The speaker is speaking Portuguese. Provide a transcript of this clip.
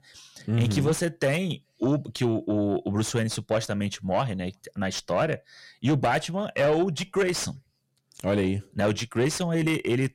Uhum. Em que você tem o... Que o, o Bruce Wayne supostamente morre, né? Na história. E o Batman é o Dick Grayson. Olha aí. Né, o Dick Grayson, ele, ele